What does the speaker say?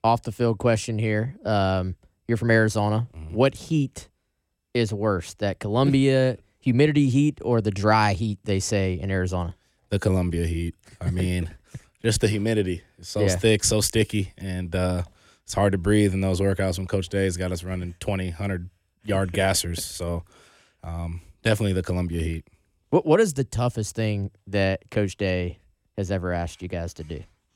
off the field question here um, you're from arizona mm-hmm. what heat is worse that columbia humidity heat or the dry heat they say in arizona the columbia heat i mean just the humidity it's so yeah. thick so sticky and uh it's hard to breathe in those workouts. When Coach Day's got us running twenty hundred yard gassers, so um, definitely the Columbia heat. What, what is the toughest thing that Coach Day has ever asked you guys to do?